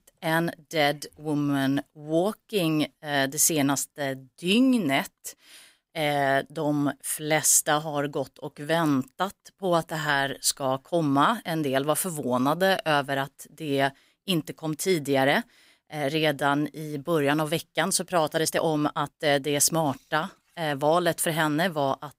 en dead woman walking det eh, senaste dygnet. De flesta har gått och väntat på att det här ska komma. En del var förvånade över att det inte kom tidigare. Redan i början av veckan så pratades det om att det smarta valet för henne var